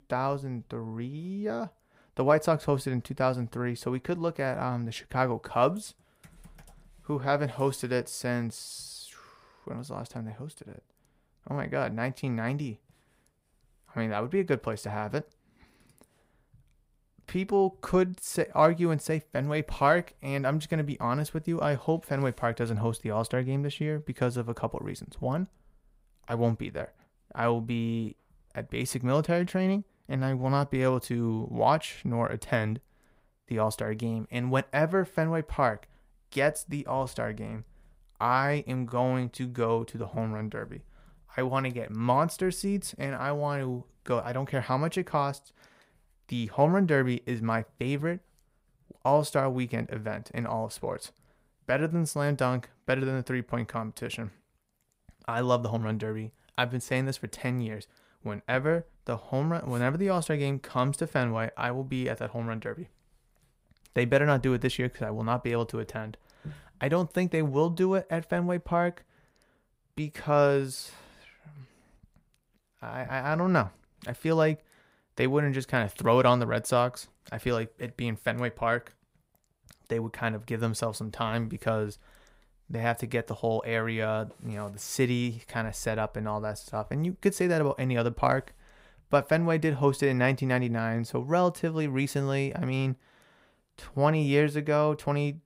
the white sox hosted in 2003 so we could look at um, the chicago cubs who haven't hosted it since when was the last time they hosted it oh my god 1990 i mean that would be a good place to have it people could say, argue and say fenway park and i'm just going to be honest with you i hope fenway park doesn't host the all-star game this year because of a couple reasons one i won't be there i will be at basic military training and i will not be able to watch nor attend the all-star game and whenever fenway park gets the all-star game i am going to go to the home run derby i want to get monster seats and i want to go i don't care how much it costs the home run derby is my favorite all-star weekend event in all of sports better than slam dunk better than the three-point competition i love the home run derby i've been saying this for 10 years Whenever the home run whenever the All Star game comes to Fenway, I will be at that home run derby. They better not do it this year because I will not be able to attend. I don't think they will do it at Fenway Park because I, I, I don't know. I feel like they wouldn't just kind of throw it on the Red Sox. I feel like it being Fenway Park, they would kind of give themselves some time because they have to get the whole area, you know, the city kind of set up and all that stuff. And you could say that about any other park. But Fenway did host it in 1999. So, relatively recently, I mean, 20 years ago,